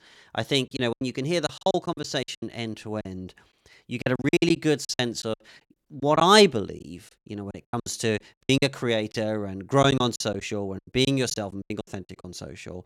i think you know when you can hear the whole conversation end to end you get a really good sense of what I believe, you know, when it comes to being a creator and growing on social and being yourself and being authentic on social